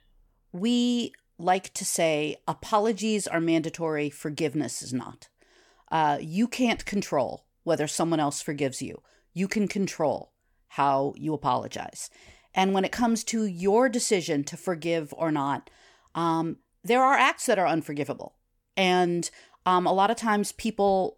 We like to say apologies are mandatory, forgiveness is not. Uh, you can't control whether someone else forgives you. You can control how you apologize. And when it comes to your decision to forgive or not, um, there are acts that are unforgivable. And um, a lot of times people